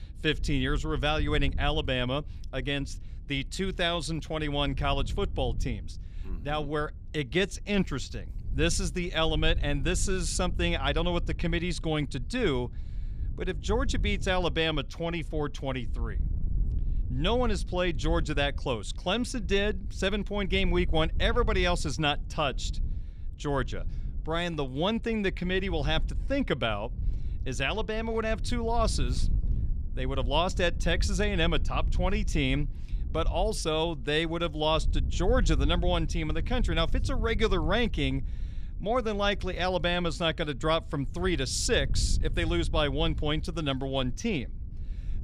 15 years. We're evaluating Alabama against the 2021 college football teams. Mm-hmm. Now, where it gets interesting, this is the element, and this is something I don't know what the committee's going to do. But if Georgia beats Alabama 24-23, no one has played Georgia that close. Clemson did 7-point game week 1, everybody else has not touched Georgia. Brian, the one thing the committee will have to think about is Alabama would have two losses. They would have lost at Texas A&M a top 20 team, but also they would have lost to Georgia, the number 1 team in the country. Now, if it's a regular ranking, more than likely, Alabama is not going to drop from three to six if they lose by one point to the number one team.